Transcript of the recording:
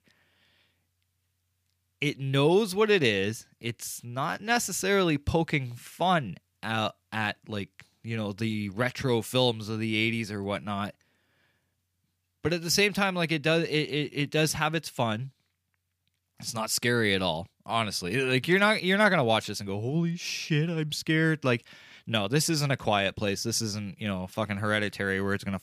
it knows what it is it's not necessarily poking fun out at, at like you know the retro films of the 80s or whatnot but at the same time, like it does it, it it does have its fun. It's not scary at all. Honestly. Like you're not you're not gonna watch this and go, holy shit, I'm scared. Like, no, this isn't a quiet place. This isn't, you know, fucking hereditary where it's gonna